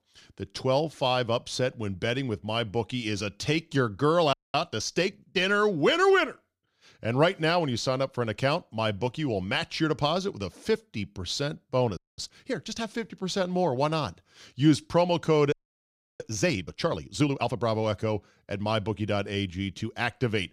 The 12-5 upset when betting with my bookie is a take-your-girl-out-the-stake dinner winner winner and right now when you sign up for an account my bookie will match your deposit with a 50% bonus here just have 50% more why not use promo code zabe charlie zulu alpha bravo echo at mybookie.ag to